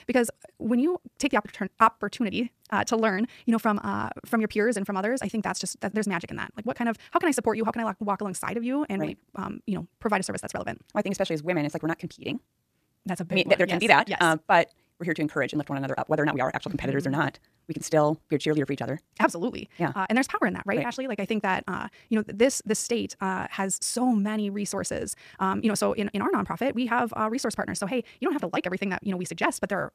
Because when you take the oppor- opportunity. Uh, to learn you know from uh, from your peers and from others I think that's just that there's magic in that like what kind of how can I support you how can I lock, walk alongside of you and right. really um, you know provide a service that's relevant well, I think especially as women it's like we're not competing that's a big I mean, th- there one. can yes. be that yes uh, but we're here to encourage and lift one another up whether or not we are actual mm-hmm. competitors or not we can still be a cheerleader for each other Absolutely. Yeah. Uh, and there's power in that, right, right. Ashley? Like I think that uh, you know th- this this state uh, has so many resources. Um, you know, so in in our nonprofit, we have uh, resource partners. So hey, you don't have to like everything that you know we suggest, but there are